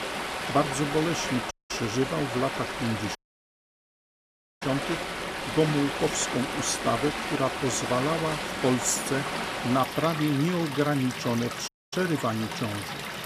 Bardzo boleśnie przeżywał w latach pięćdziesiątych gomułkowską ustawę, która pozwalała w Polsce na prawie nieograniczone przerywanie ciąży.